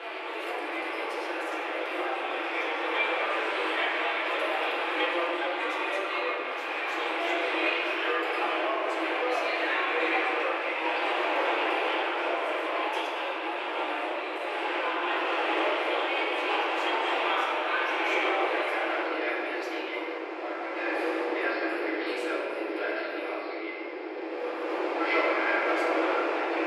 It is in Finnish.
Mutta ehkä kuitenkin ensisijaisesti mä kelailin näin, koska mä haluan ajatella, että jokainen ihminen ansaitsee tulla muistetuksi jostain, vaikka ihminen olisi elämässään tehnyt mitä. Voi muuten kertoa, että kun pakottaa itsensä ajattelemaan näin, niin elämä muuttuu aika paljon helpommaksi, koska silloin elää siinä uskossa, ettei ihminen ole läpeensä paha. No, mä istuin hetken hiljaa, vanha talo ympärillä natisi.